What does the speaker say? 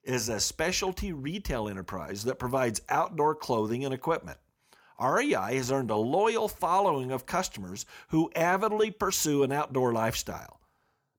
is a specialty retail enterprise that provides outdoor clothing and equipment. REI has earned a loyal following of customers who avidly pursue an outdoor lifestyle.